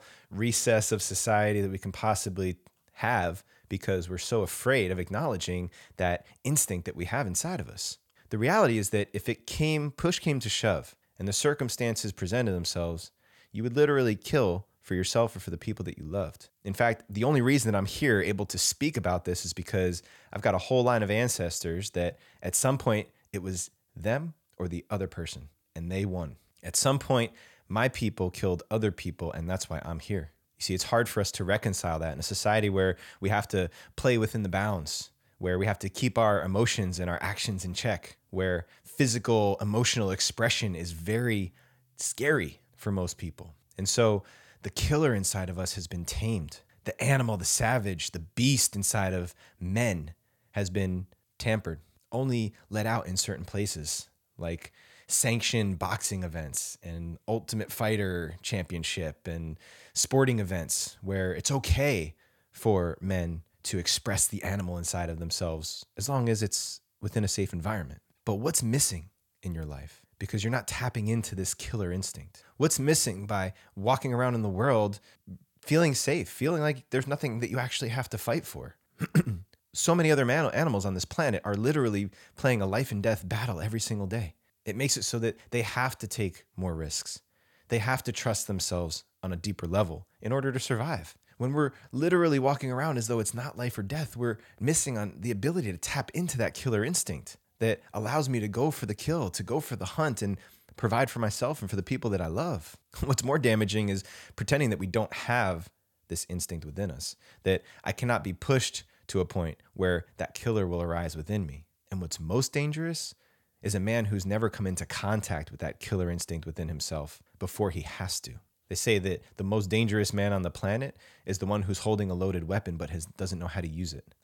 recess of society that we can possibly have because we're so afraid of acknowledging that instinct that we have inside of us. The reality is that if it came, push came to shove, and the circumstances presented themselves, you would literally kill for yourself or for the people that you loved. In fact, the only reason that I'm here able to speak about this is because I've got a whole line of ancestors that at some point. It was them or the other person, and they won. At some point, my people killed other people, and that's why I'm here. You see, it's hard for us to reconcile that in a society where we have to play within the bounds, where we have to keep our emotions and our actions in check, where physical emotional expression is very scary for most people. And so the killer inside of us has been tamed. The animal, the savage, the beast inside of men has been tampered. Only let out in certain places like sanctioned boxing events and ultimate fighter championship and sporting events where it's okay for men to express the animal inside of themselves as long as it's within a safe environment. But what's missing in your life because you're not tapping into this killer instinct? What's missing by walking around in the world feeling safe, feeling like there's nothing that you actually have to fight for? So many other man- animals on this planet are literally playing a life and death battle every single day. It makes it so that they have to take more risks. They have to trust themselves on a deeper level in order to survive. When we're literally walking around as though it's not life or death, we're missing on the ability to tap into that killer instinct that allows me to go for the kill, to go for the hunt, and provide for myself and for the people that I love. What's more damaging is pretending that we don't have this instinct within us, that I cannot be pushed. To a point where that killer will arise within me. And what's most dangerous is a man who's never come into contact with that killer instinct within himself before he has to. They say that the most dangerous man on the planet is the one who's holding a loaded weapon but has, doesn't know how to use it.